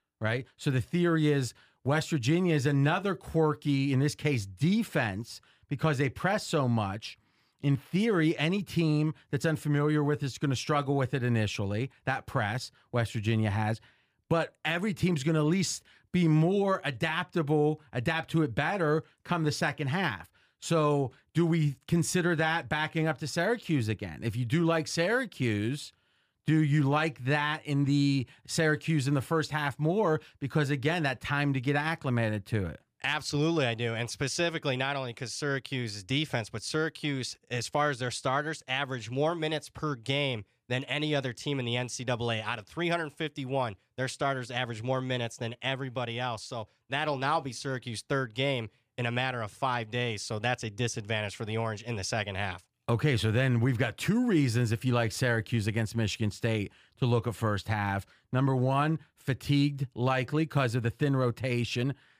Right, so the theory is West Virginia is another quirky, in this case, defense because they press so much. In theory, any team that's unfamiliar with is going to struggle with it initially. That press West Virginia has, but every team's going to at least be more adaptable, adapt to it better come the second half. So, do we consider that backing up to Syracuse again? If you do like Syracuse. Do you like that in the Syracuse in the first half more? Because, again, that time to get acclimated to it. Absolutely, I do. And specifically, not only because Syracuse's defense, but Syracuse, as far as their starters, average more minutes per game than any other team in the NCAA. Out of 351, their starters average more minutes than everybody else. So that'll now be Syracuse's third game in a matter of five days. So that's a disadvantage for the Orange in the second half. Okay, so then we've got two reasons if you like Syracuse against Michigan State to look at first half. Number one, fatigued likely because of the thin rotation.